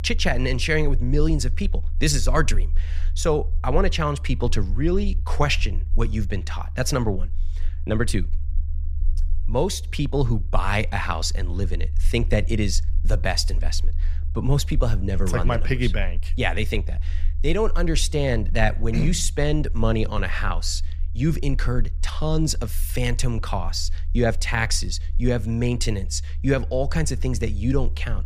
chit-chatting and sharing it with millions of people. This is our dream. So I want to challenge people to really question what you've been taught. That's number one. Number two, most people who buy a house and live in it think that it is the best investment. But most people have never it's run like My piggy numbers. bank. Yeah, they think that. They don't understand that when you spend money on a house you've incurred tons of phantom costs you have taxes you have maintenance you have all kinds of things that you don't